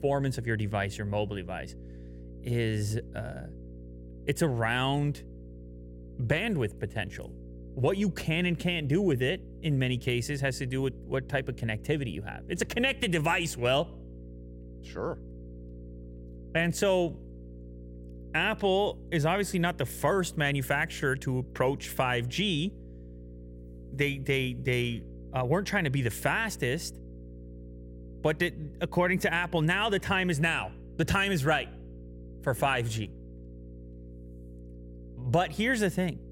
of your device your mobile device is uh it's around bandwidth potential. What you can and can't do with it in many cases has to do with what type of connectivity you have. It's a connected device, well. Sure. And so Apple is obviously not the first manufacturer to approach 5G. They they they uh, weren't trying to be the fastest, but did, according to Apple, now the time is now. The time is right for 5G. But here's the thing.